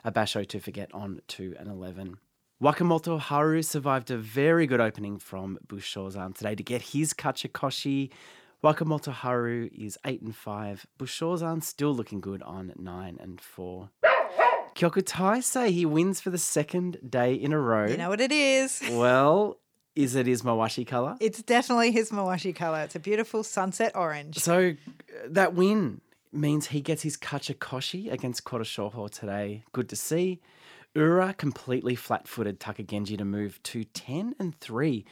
a basho to forget on two and eleven. Wakamoto Haru survived a very good opening from Bushozan today to get his kachikoshi. Wakamoto Haru is eight and five. Bushozan still looking good on nine and four. Kyokutai say he wins for the second day in a row. You know what it is. well, is it his Mawashi colour? It's definitely his Mawashi colour. It's a beautiful sunset orange. So uh, that win means he gets his kachikoshi against Kotoshoho today. Good to see. Ura completely flat footed Takagenji to move to 10 and 3